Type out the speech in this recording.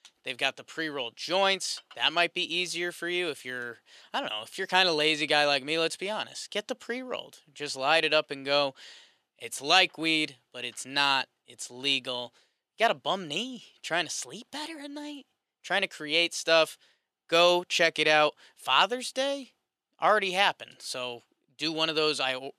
they've got the pre-rolled joints that might be easier for you if you're i don't know if you're kind of lazy guy like me let's be honest get the pre-rolled just light it up and go it's like weed but it's not it's legal Got a bum knee trying to sleep better at night, trying to create stuff. Go check it out. Father's Day already happened, so do one of those. I